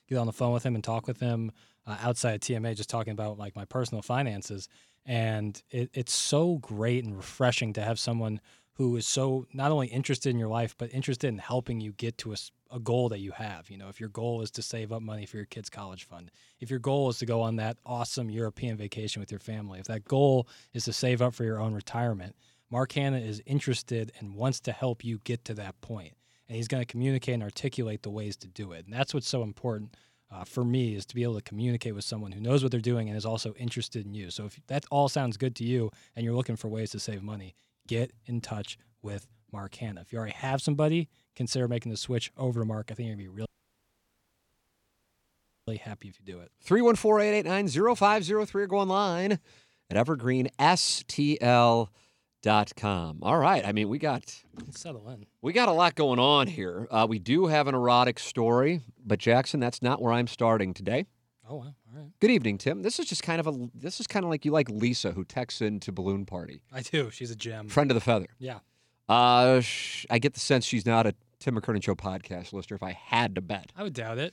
Get on the phone with him and talk with him uh, outside of TMA, just talking about like my personal finances. And it, it's so great and refreshing to have someone who is so not only interested in your life, but interested in helping you get to a, a goal that you have. You know, if your goal is to save up money for your kid's college fund, if your goal is to go on that awesome European vacation with your family, if that goal is to save up for your own retirement, Mark Hanna is interested and wants to help you get to that point. And he's going to communicate and articulate the ways to do it. And that's what's so important uh, for me is to be able to communicate with someone who knows what they're doing and is also interested in you. So if that all sounds good to you and you're looking for ways to save money, get in touch with Mark Hanna. If you already have somebody, consider making the switch over to Mark. I think you'd be really happy if you do it. 314-889-0503 or go online at Evergreen STL dot com all right i mean we got Settle in. we got a lot going on here uh we do have an erotic story but jackson that's not where i'm starting today oh well. all right good evening tim this is just kind of a this is kind of like you like lisa who texts into balloon party i do she's a gem friend of the feather yeah uh sh- i get the sense she's not a tim mccurtain show podcast listener. if i had to bet i would doubt